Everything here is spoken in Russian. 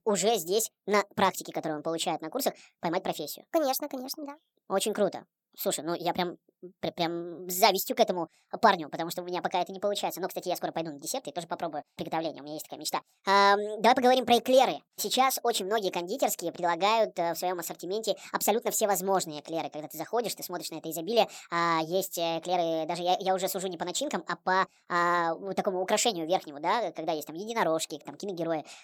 уже здесь, на практике, которую он получает на курсах, Поймать профессию. Конечно, конечно, да. Очень круто. Слушай, ну я прям с завистью к этому парню, потому что у меня пока это не получается. Но, кстати, я скоро пойду на десерт и тоже попробую приготовление. У меня есть такая мечта. А, давай поговорим про эклеры. Сейчас очень многие кондитерские предлагают в своем ассортименте абсолютно всевозможные возможные клеры. Когда ты заходишь, ты смотришь на это изобилие. Есть клеры, даже я я уже сужу не по начинкам, а по а, ну, такому украшению верхнему, да? Когда есть там единорожки, там киногерои.